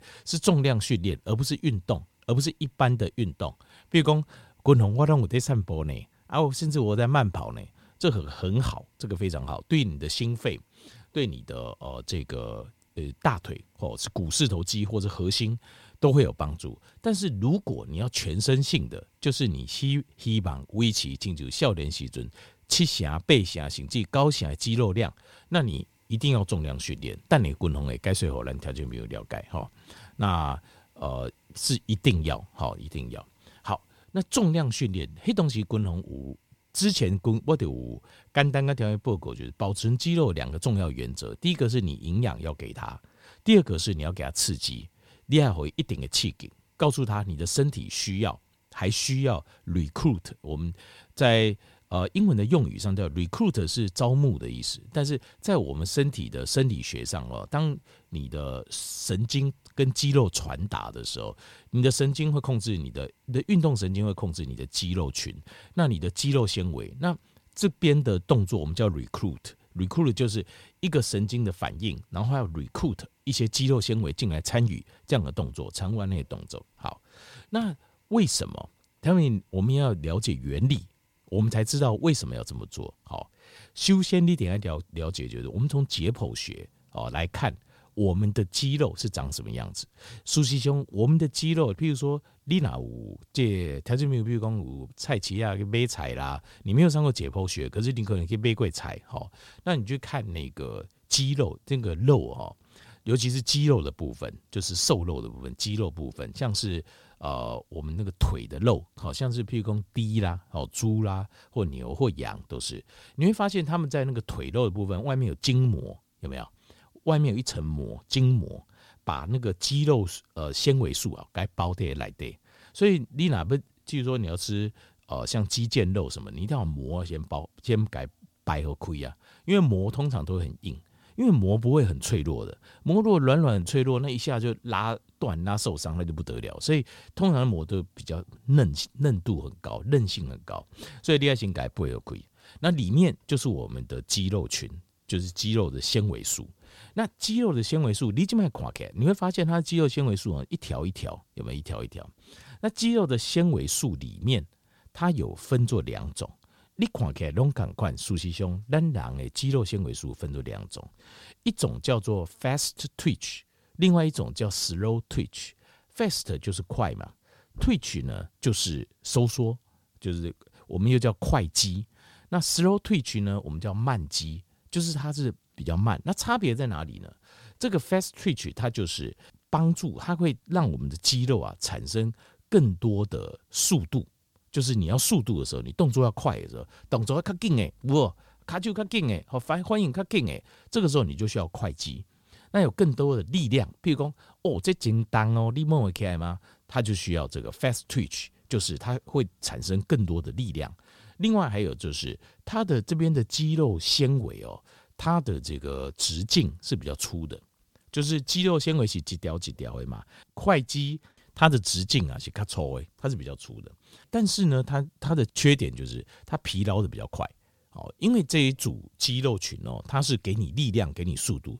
，是重量训练，而不是运动，而不是一般的运动。譬如讲滚龙，我拢有在散步呢，啊，我甚至我在慢跑呢。这很很好，这个非常好，对你的心肺、对你的呃这个呃大腿或是股四头肌或者是核心都会有帮助。但是如果你要全身性的，就是你吸吸膀微起进入笑脸吸尊七背下型，即高血肌肉量，那你一定要重量训练。但你均衡也该睡火人他就没有了解哈。那呃是一定要好，一定要好。那重量训练黑东西均衡无。之前我的五肝丹跟调元布就是保存肌肉两个重要原则，第一个是你营养要给他，第二个是你要给他刺激，你要有一定的气境告诉他你的身体需要，还需要 recruit。我们在。呃，英文的用语上叫 recruit 是招募的意思，但是在我们身体的生理学上哦，当你的神经跟肌肉传达的时候，你的神经会控制你的你的运动神经会控制你的肌肉群，那你的肌肉纤维，那这边的动作我们叫 recruit，recruit recruit 就是一个神经的反应，然后还要 recruit 一些肌肉纤维进来参与这样的动作，参观那些动作。好，那为什么？他们我们要了解原理。我们才知道为什么要这么做。好，修仙你得要了了解，就是我们从解剖学哦来看，我们的肌肉是长什么样子。苏西兄，我们的肌肉譬，譬如说，丽娜五这跳最名如说蔡奇啊、跟贝采啦，你没有上过解剖学，可是你可能可以贝贵采那你去看那个肌肉，这个肉哈，尤其是肌肉的部分，就是瘦肉的部分，肌肉部分，像是。呃，我们那个腿的肉，好像是譬如低啦，哦，猪啦，或牛或羊都是，你会发现他们在那个腿肉的部分外面有筋膜，有没有？外面有一层膜，筋膜把那个肌肉呃纤维素啊该包也来的。所以你哪不，是说你要吃呃像肌腱肉什么，你一定要磨先包先改白和亏啊，因为膜通常都很硬。因为膜不会很脆弱的，膜如果软软脆弱，那一下就拉断、拉受伤，那就不得了。所以通常膜都比较嫩，嫩度很高，韧性很高。所以力爱型改不会有亏。那里面就是我们的肌肉群，就是肌肉的纤维素。那肌肉的纤维素，你这边跨开，你会发现它肌肉纤维素啊，一条一条，有没有一条一条？那肌肉的纤维素里面，它有分作两种。你看开龙冈块熟悉胸，当然的肌肉纤维素分成两种，一种叫做 fast twitch，另外一种叫 slow twitch。fast 就是快嘛，twitch 呢就是收缩，就是我们又叫快肌。那 slow twitch 呢，我们叫慢肌，就是它是比较慢。那差别在哪里呢？这个 fast twitch 它就是帮助，它会让我们的肌肉啊产生更多的速度。就是你要速度的时候，你动作要快的时候，动作要卡劲哎，我卡就卡劲哎，好反欢迎卡劲哎，这个时候你就需要快肌，那有更多的力量。譬如讲，哦这肩单哦，你摸毛开吗？它就需要这个 fast twitch，就是它会产生更多的力量。另外还有就是它的这边的肌肉纤维哦，它的这个直径是比较粗的，就是肌肉纤维是几条几条的嘛，快肌。它的直径啊是较粗诶，它是比较粗的，但是呢，它它的缺点就是它疲劳的比较快，好、哦，因为这一组肌肉群哦，它是给你力量，给你速度